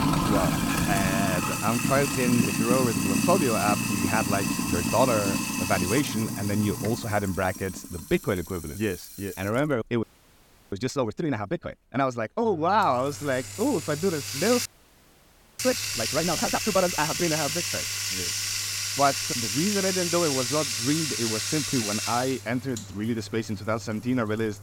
Wow! And I'm in If you're over the Blockfolio app, you had like your dollar evaluation, and then you also had in brackets the Bitcoin equivalent. Yes. Yeah. And I remember it was just over three and a half Bitcoin. And I was like, oh wow! I was like, oh, if I do this little switch, like right now, tap tap two buttons, I have three and a half Bitcoin. Yes. But the reason I didn't do it was not greed. It was simply when I entered really the space in two thousand seventeen. I realized